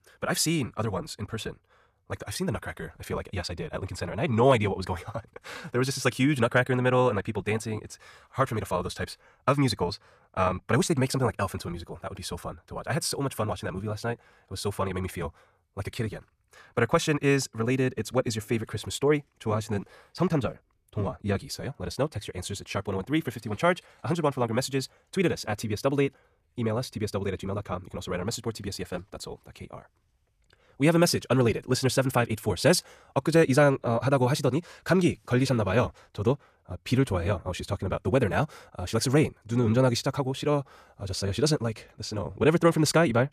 But I've seen other ones in person, like the, I've seen the Nutcracker. I feel like yes, I did at Lincoln Center, and I had no idea what was going on. there was just this like huge Nutcracker in the middle, and like people dancing. It's hard for me to follow those types of musicals. Um, but I wish they'd make something like Elf into a musical. That would be so fun to watch. I had so much fun watching that movie last night. It was so funny. It made me feel like a kid again. But our question is related. It's What is your favorite Christmas story? Let us know. Text your answers at sharp1013 for 51 charge, 100 won for longer messages. Tweet at us at tbsdoubledate.com email us tbsw.gmail.com you can also write our message board tbsfm kr we have a message unrelated listener 7584 says oh she's talking about the weather now uh, she likes the rain just say she doesn't like the snow, whatever thrown from the sky,